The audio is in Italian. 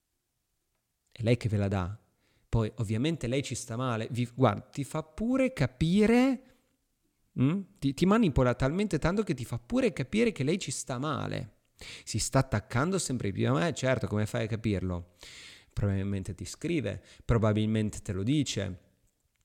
è lei che ve la dà. Poi ovviamente lei ci sta male, Vi, guarda, ti fa pure capire. Hm? Ti, ti manipola talmente tanto che ti fa pure capire che lei ci sta male. Si sta attaccando sempre di più. ma certo, come fai a capirlo? Probabilmente ti scrive, probabilmente te lo dice.